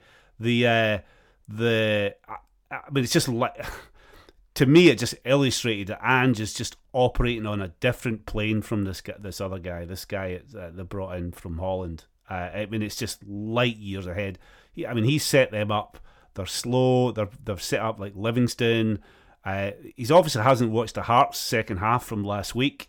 The uh, the. I, I mean, it's just like. To me, it just illustrated that Ange is just operating on a different plane from this guy, this other guy, this guy that they brought in from Holland. Uh, I mean, it's just light years ahead. He, I mean, he's set them up. They're slow. They're, they're set up like Livingston. Uh, he obviously hasn't watched the Hearts second half from last week.